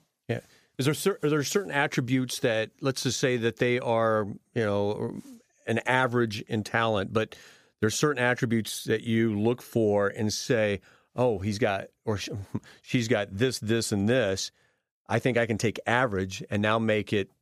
Yeah, is there are there certain attributes that let's just say that they are you know an average in talent, but there's certain attributes that you look for and say, oh, he's got or she's got this, this, and this. I think I can take average and now make it.